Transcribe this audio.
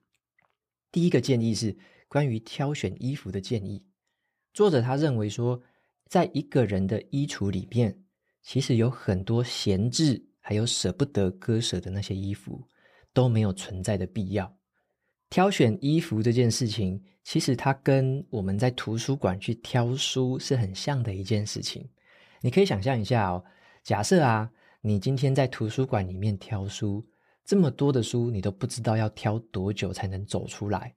。第一个建议是关于挑选衣服的建议。作者他认为说，在一个人的衣橱里面，其实有很多闲置还有舍不得割舍的那些衣服，都没有存在的必要。挑选衣服这件事情，其实它跟我们在图书馆去挑书是很像的一件事情。你可以想象一下哦。假设啊，你今天在图书馆里面挑书，这么多的书，你都不知道要挑多久才能走出来